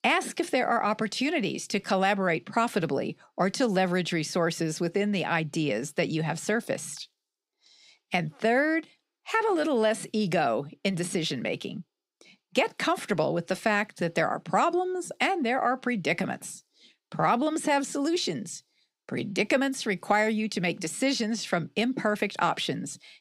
Ask if there are opportunities to collaborate profitably or to leverage resources within the ideas that you have surfaced. And third, have a little less ego in decision making. Get comfortable with the fact that there are problems and there are predicaments. Problems have solutions. Predicaments require you to make decisions from imperfect options.